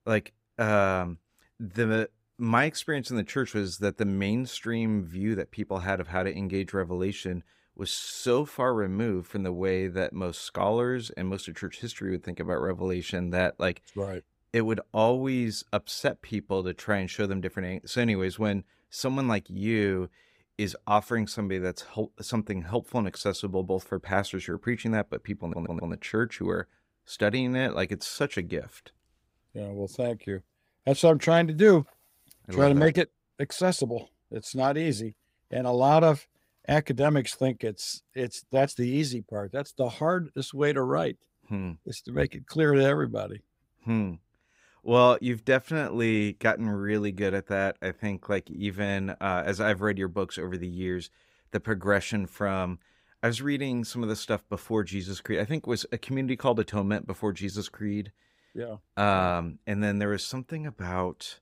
like um the, the my experience in the church was that the mainstream view that people had of how to engage revelation was so far removed from the way that most scholars and most of church history would think about revelation that like right. it would always upset people to try and show them different so anyways when someone like you is offering somebody that's ho- something helpful and accessible both for pastors who are preaching that but people in the church who are studying it like it's such a gift yeah well thank you that's what i'm trying to do I try to that. make it accessible it's not easy and a lot of Academics think it's it's that's the easy part. That's the hardest way to write hmm. is to make it clear to everybody. Hmm. Well, you've definitely gotten really good at that. I think, like even uh, as I've read your books over the years, the progression from I was reading some of the stuff before Jesus Creed. I think it was a community called Atonement before Jesus Creed. Yeah. Um, and then there was something about.